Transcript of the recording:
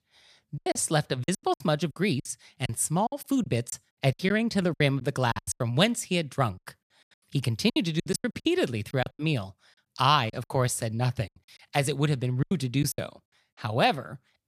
this left a visible smudge of grease and small food bits adhering to the rim of the glass from whence he had drunk. He continued to do this repeatedly throughout the meal. I, of course, said nothing, as it would have been rude to do so. However,